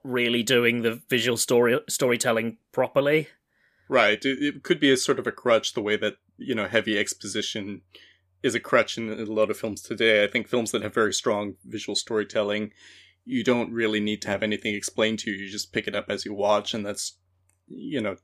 really doing the visual story storytelling properly right it, it could be a sort of a crutch the way that you know heavy exposition is a crutch in a lot of films today i think films that have very strong visual storytelling you don't really need to have anything explained to you you just pick it up as you watch and that's you know,